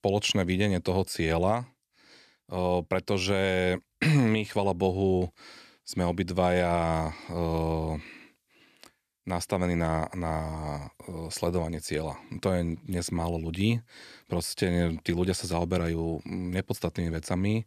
videnie toho cieľa, pretože my, chvala Bohu, sme obidvaja nastavení na, na sledovanie cieľa. To je dnes málo ľudí, proste tí ľudia sa zaoberajú nepodstatnými vecami